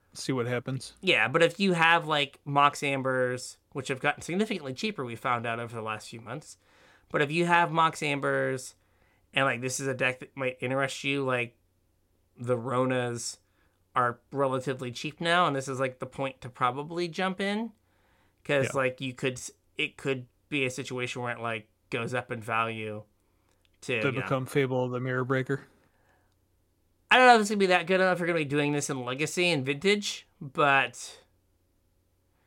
Let's see what happens. Yeah, but if you have like Mox Amber's. Which have gotten significantly cheaper. We found out over the last few months. But if you have Mox Amber's, and like this is a deck that might interest you, like the Rona's are relatively cheap now, and this is like the point to probably jump in because yeah. like you could, it could be a situation where it like goes up in value to become know. Fable of the Mirror Breaker. I don't know. if it's gonna be that good enough? You're gonna be doing this in Legacy and Vintage, but